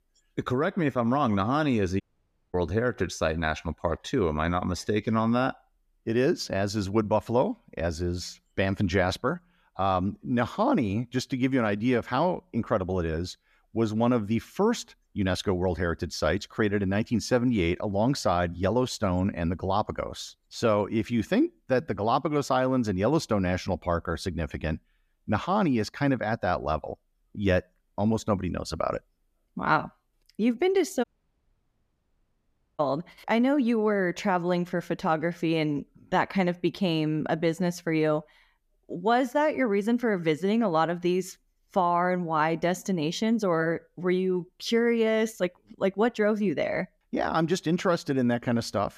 Correct me if I'm wrong, Nahani is a World Heritage Site National Park, too. Am I not mistaken on that? It is, as is Wood Buffalo, as is Banff and Jasper. Um, Nahani, just to give you an idea of how incredible it is, was one of the first. UNESCO World Heritage Sites created in 1978 alongside Yellowstone and the Galapagos. So, if you think that the Galapagos Islands and Yellowstone National Park are significant, Nahani is kind of at that level, yet almost nobody knows about it. Wow. You've been to so world. I know you were traveling for photography and that kind of became a business for you. Was that your reason for visiting a lot of these? Far and wide destinations, or were you curious? Like, like what drove you there? Yeah, I'm just interested in that kind of stuff.